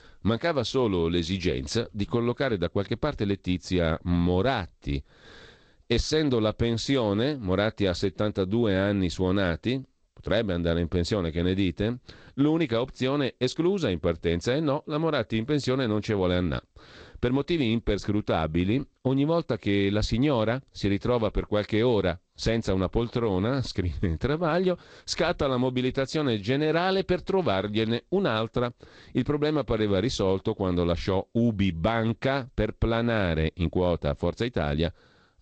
mancava solo l'esigenza di collocare da qualche parte Letizia Moratti. Essendo la pensione, Moratti a 72 anni suonati... Potrebbe andare in pensione, che ne dite? L'unica opzione esclusa in partenza è no, la Moratti in pensione non ci vuole annà. Per motivi imperscrutabili, ogni volta che la signora si ritrova per qualche ora senza una poltrona, scrive in travaglio, scatta la mobilitazione generale per trovargliene un'altra. Il problema pareva risolto quando lasciò Ubi Banca per planare in quota Forza Italia